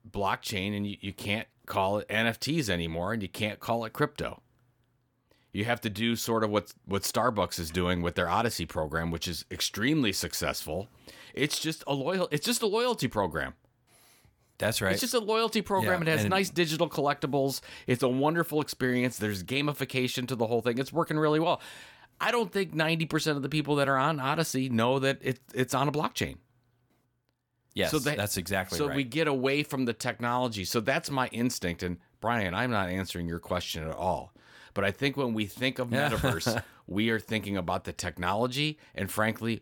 blockchain and you, you can't call it NFTs anymore and you can't call it crypto. You have to do sort of what, what Starbucks is doing with their Odyssey program, which is extremely successful. It's just a loyal it's just a loyalty program. That's right. It's just a loyalty program. Yeah, it has and nice it... digital collectibles. It's a wonderful experience. There's gamification to the whole thing. It's working really well. I don't think 90% of the people that are on Odyssey know that it's it's on a blockchain. Yes, so that, that's exactly so right. So we get away from the technology. So that's my instinct. And Brian, I'm not answering your question at all but i think when we think of metaverse we are thinking about the technology and frankly